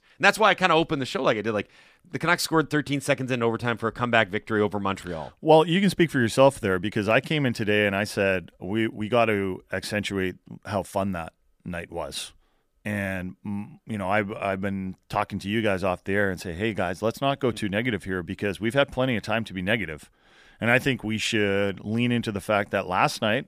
and that's why i kind of opened the show like i did like the canucks scored 13 seconds in overtime for a comeback victory over montreal well you can speak for yourself there because i came in today and i said we we got to accentuate how fun that night was and, you know, I've, I've been talking to you guys off the air and say, hey, guys, let's not go too negative here because we've had plenty of time to be negative. And I think we should lean into the fact that last night